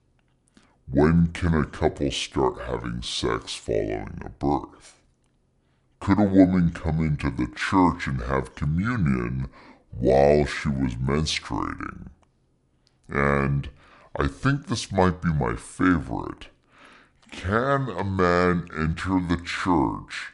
When can a couple start having sex following a birth? Could a woman come into the church and have communion while she was menstruating? And I think this might be my favorite. Can a man enter the church